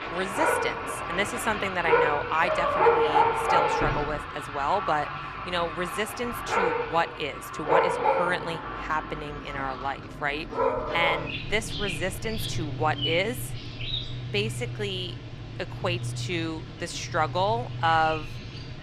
Resistance. And this is something that I know I definitely still struggle with as well. But, you know, resistance to what is, to what is currently happening in our life, right? And this resistance to what is basically equates to the struggle of.